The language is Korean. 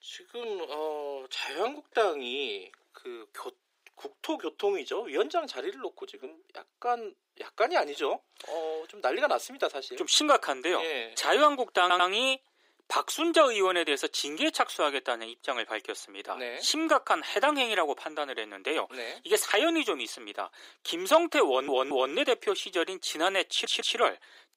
지금 어, 자유한국당이 그교 국토교통이죠. 위원장 자리를 놓고 지금 약간, 약간이 아니죠. 어, 좀 난리가 났습니다, 사실. 좀 심각한데요. 네. 자유한국당이 박순자 의원에 대해서 징계 착수하겠다는 입장을 밝혔습니다. 네. 심각한 해당 행위라고 판단을 했는데요. 네. 이게 사연이 좀 있습니다. 김성태 원내대표 시절인 지난해 7월